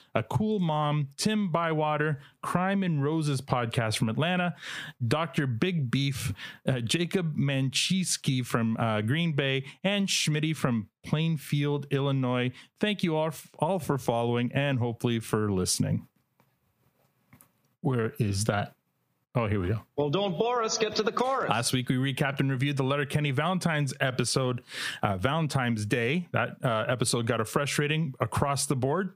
A Cool Mom, Tim Bywater, Crime and Roses Podcast from Atlanta, Dr. Big Beef, uh, Jacob Manchiski from uh, Green Bay, and Schmidt from Plainfield, Illinois. Thank you all, f- all for following and hopefully for listening. Where is that? Oh, here we go. Well, don't bore us. Get to the chorus. Last week we recapped and reviewed the letter Kenny Valentine's episode, uh, Valentine's Day. That uh, episode got a fresh rating across the board,